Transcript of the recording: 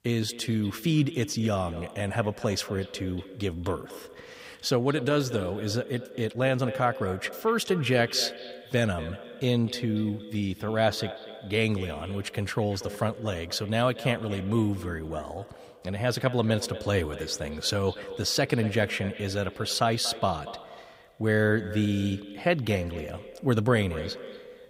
is to feed its young and have a place for it to give birth. So what it does though, is it, it lands on a cockroach, first injects venom into the thoracic ganglion which controls the front leg so now it can't really move very well and it has a couple of minutes to play with this thing so the second injection is at a precise spot where the head ganglia where the brain is